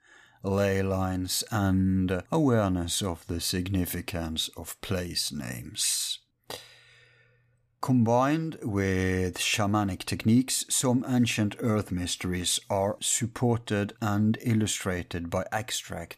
ley lines, and awareness of the significance of place names. Combined with shamanic techniques, some ancient earth mysteries are supported and illustrated by